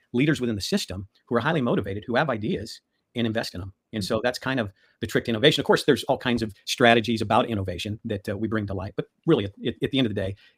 leaders within the system who are highly motivated who have ideas and invest in them and mm-hmm. so that's kind of the trick to innovation of course there's all kinds of strategies about innovation that uh, we bring to light but really it, it, at the end of the day